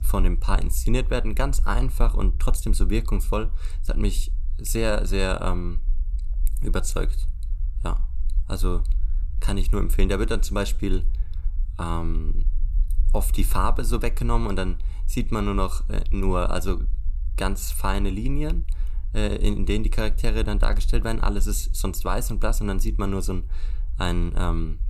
von dem Paar inszeniert werden, ganz einfach und trotzdem so wirkungsvoll. Das hat mich sehr sehr ähm, überzeugt. Ja, also kann ich nur empfehlen. Da wird dann zum Beispiel ähm, oft die Farbe so weggenommen und dann sieht man nur noch äh, nur also ganz feine Linien, äh, in, in denen die Charaktere dann dargestellt werden. Alles ist sonst weiß und blass und dann sieht man nur so einen, einen, ähm,